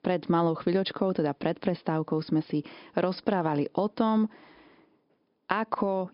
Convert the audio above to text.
pred malou chvíľočkou, teda pred prestávkou, sme si rozprávali o tom, ako